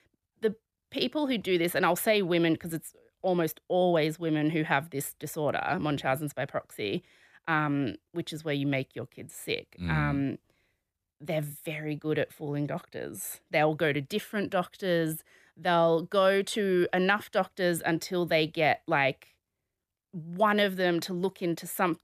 The people who do this, and I'll say women because it's almost always women who have this disorder, Munchausen's by proxy, um, which is where you make your kids sick. Mm. Um, they're very good at fooling doctors. They will go to different doctors. they'll go to enough doctors until they get like, one of them to look into